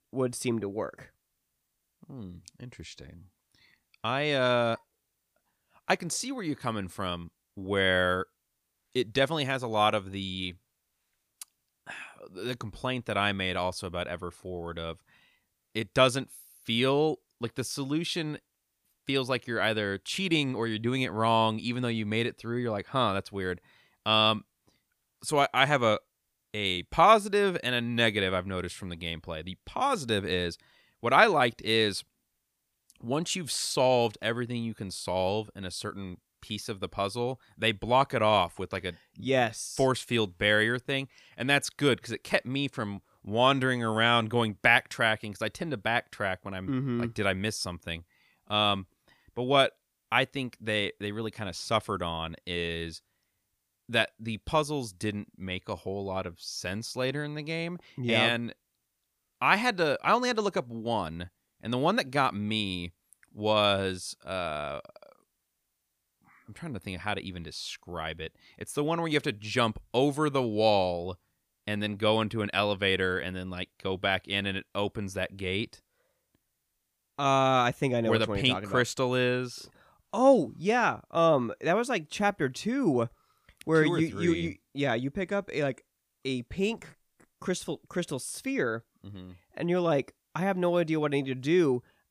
would seem to work hmm, interesting i uh i can see where you're coming from where it definitely has a lot of the the complaint that i made also about ever forward of it doesn't feel like the solution feels like you're either cheating or you're doing it wrong, even though you made it through, you're like, huh, that's weird. Um, so I, I have a a positive and a negative I've noticed from the gameplay. The positive is what I liked is once you've solved everything you can solve in a certain piece of the puzzle, they block it off with like a yes force field barrier thing. And that's good because it kept me from wandering around going backtracking cuz I tend to backtrack when I'm mm-hmm. like did I miss something um, but what I think they they really kind of suffered on is that the puzzles didn't make a whole lot of sense later in the game yep. and I had to I only had to look up one and the one that got me was uh, I'm trying to think of how to even describe it it's the one where you have to jump over the wall and then go into an elevator, and then like go back in, and it opens that gate. Uh, I think I know where the which one pink you're talking crystal about. is. Oh yeah, um, that was like chapter two, where two or you, three. you you yeah you pick up a, like a pink crystal crystal sphere, mm-hmm. and you're like, I have no idea what I need to do,